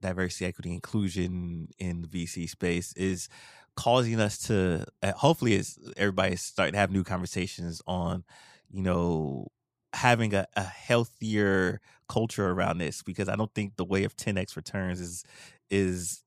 diversity equity inclusion in the vc space is causing us to hopefully it's, everybody's starting to have new conversations on you know having a, a healthier culture around this because i don't think the way of 10x returns is is